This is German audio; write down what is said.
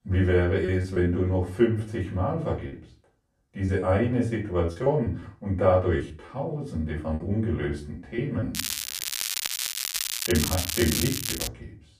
Wie wäre es, wenn du noch 50 Mal vergibst, diese eine Situation und dadurch tausende von ungelösten Themen, dem Licht